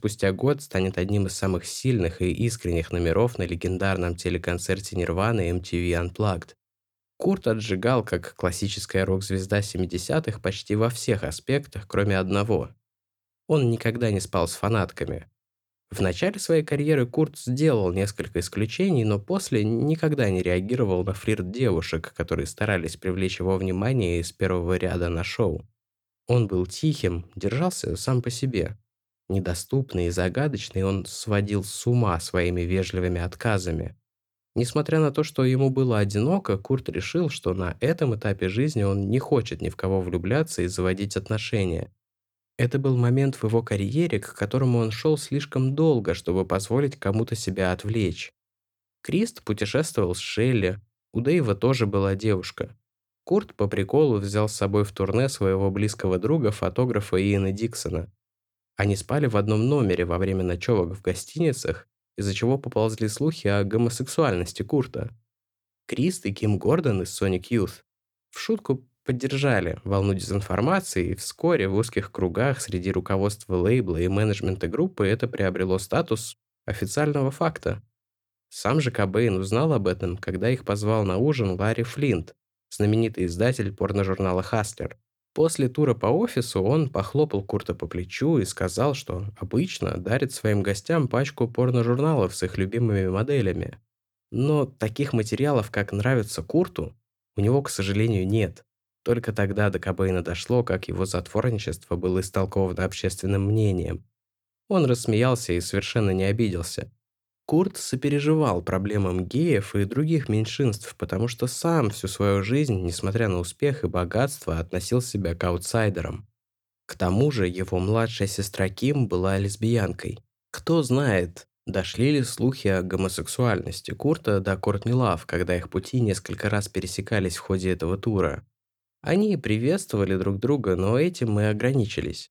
год станет одним из самых сильных и искренних номеров на легендарном телеконцерте «Нирваны» MTV Unplugged. Курт отжигал, как классическая рок-звезда 70-х, почти во всех аспектах, кроме одного. Он никогда не спал с фанатками. В начале своей карьеры Курт сделал несколько исключений, но после никогда не реагировал на фрирт девушек, которые старались привлечь его внимание из первого ряда на шоу. Он был тихим, держался сам по себе. Недоступный и загадочный, он сводил с ума своими вежливыми отказами. Несмотря на то, что ему было одиноко, Курт решил, что на этом этапе жизни он не хочет ни в кого влюбляться и заводить отношения. Это был момент в его карьере, к которому он шел слишком долго, чтобы позволить кому-то себя отвлечь. Крист путешествовал с Шелли, у Дейва тоже была девушка. Курт по приколу взял с собой в турне своего близкого друга, фотографа Иэна Диксона. Они спали в одном номере во время ночевок в гостиницах, из-за чего поползли слухи о гомосексуальности Курта. Крист и Ким Гордон из Sonic Youth в шутку поддержали волну дезинформации, и вскоре в узких кругах среди руководства лейбла и менеджмента группы это приобрело статус официального факта. Сам же Кобейн узнал об этом, когда их позвал на ужин Ларри Флинт, знаменитый издатель порножурнала «Хастлер». После тура по офису он похлопал Курта по плечу и сказал, что обычно дарит своим гостям пачку порножурналов с их любимыми моделями. Но таких материалов, как нравится Курту, у него, к сожалению, нет. Только тогда до Кобейна дошло, как его затворничество было истолковано общественным мнением. Он рассмеялся и совершенно не обиделся. Курт сопереживал проблемам геев и других меньшинств, потому что сам всю свою жизнь, несмотря на успех и богатство, относил себя к аутсайдерам. К тому же его младшая сестра Ким была лесбиянкой. Кто знает, дошли ли слухи о гомосексуальности Курта до да Кортни Лав, когда их пути несколько раз пересекались в ходе этого тура. Они и приветствовали друг друга, но этим мы